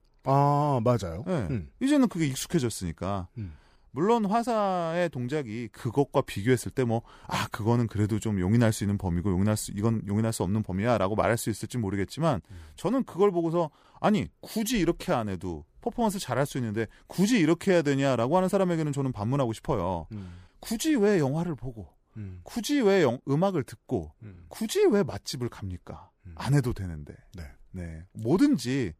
아, 맞아요. 예. 이제는 그게 익숙해졌으니까. 음. 물론 화사의 동작이 그것과 비교했을 때 뭐, 아, 그거는 그래도 좀 용인할 수 있는 범위고, 용인할 수, 이건 용인할 수 없는 범위야? 라고 말할 수 있을지 모르겠지만, 음. 저는 그걸 보고서, 아니, 굳이 이렇게 안 해도, 퍼포먼스 잘할수 있는데 굳이 이렇게 해야 되냐라고 하는 사람에게는 저는 반문하고 싶어요 음. 굳이 왜 영화를 보고 음. 굳이 왜 영, 음악을 듣고 음. 굳이 왜 맛집을 갑니까 음. 안 해도 되는데 네, 네. 뭐든지